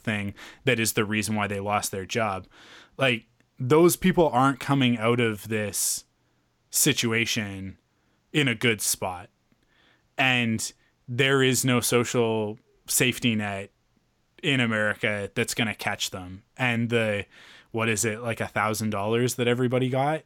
thing that is the reason why they lost their job like those people aren't coming out of this situation in a good spot and there is no social safety net in america that's going to catch them and the what is it like a thousand dollars that everybody got